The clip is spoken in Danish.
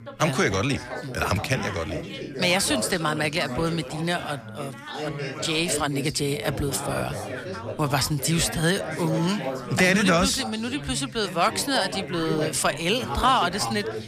Ham ja. kunne jeg godt lide. Mm. Eller ham kan jeg godt lide. Men jeg synes, det er meget mærkeligt, at både Medina og, og, og Jay fra Nick Jay er blevet 40. Hvor var sådan, de er jo stadig unge. Det er og det, også. De men nu er de pludselig blevet voksne, og de er blevet forældre, og det er sådan lidt,